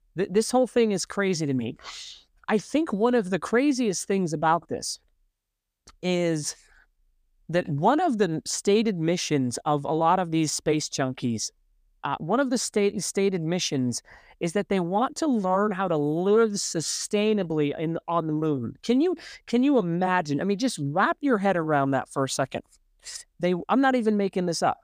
th- this whole thing is crazy to me. I think one of the craziest things about this is that one of the stated missions of a lot of these space junkies uh, one of the state, stated missions is that they want to learn how to live sustainably in, on the moon can you can you imagine i mean just wrap your head around that for a second they i'm not even making this up